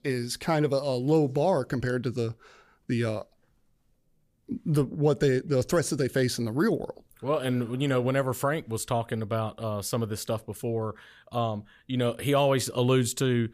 is kind of a, a low bar compared to the the uh the what they the threats that they face in the real world. Well, and you know, whenever Frank was talking about uh some of this stuff before, um, you know, he always alludes to